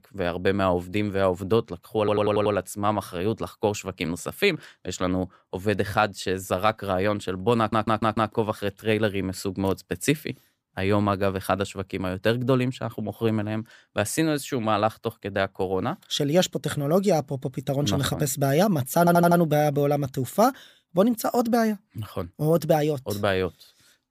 והרבה מהעובדים והעובדות לקחו על עצמם אחריות לחקור שווקים נוספים. יש לנו עובד אחד שזרק רעיון של בוא נעקוב אחרי טריילרים מסוג מאוד ספציפי. היום אגב אחד השווקים היותר גדולים שאנחנו מוכרים אליהם, ועשינו איזשהו מהלך תוך כדי הקורונה. של יש פה טכנולוגיה, אפרופו פתרון נכון. של לחפש בעיה, מצאנו בעיה בעולם התעופה, בוא נמצא עוד בעיה. נכון. או עוד בעיות. עוד בעיות.